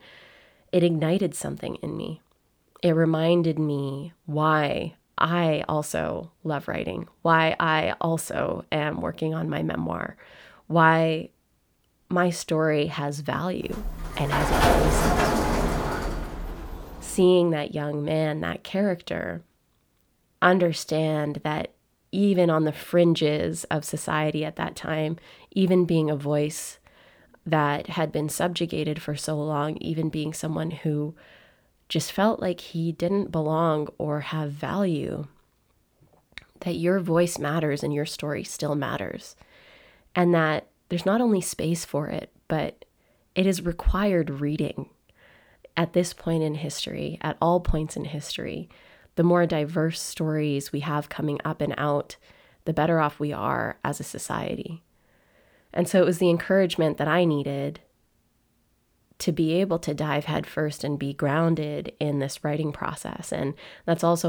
it ignited something in me. It reminded me why I also love writing, why I also am working on my memoir, why my story has value and has a place in this world. Seeing that young man, that character, Understand that even on the fringes of society at that time, even being a voice that had been subjugated for so long, even being someone who just felt like he didn't belong or have value, that your voice matters and your story still matters. And that there's not only space for it, but it is required reading at this point in history, at all points in history. The more diverse stories we have coming up and out, the better off we are as a society. And so it was the encouragement that I needed to be able to dive headfirst and be grounded in this writing process. And that's also